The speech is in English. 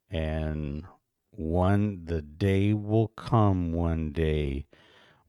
and one, the day will come, one day,